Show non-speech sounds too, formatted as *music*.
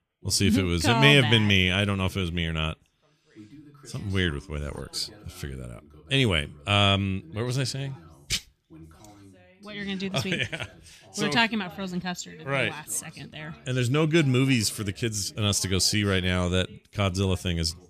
we'll see if it was *laughs* it may back. have been me i don't know if it was me or not something weird with the way that works i'll figure that out anyway um what was i saying what you're going to do this week oh, yeah. we're so, talking about frozen custard at right. the last second there and there's no good movies for the kids and us to go see right now that godzilla thing is